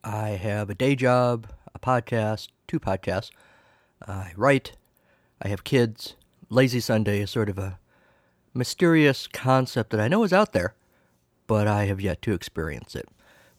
I have a day job, a podcast, two podcasts. I write, I have kids. Lazy Sunday is sort of a Mysterious concept that I know is out there, but I have yet to experience it.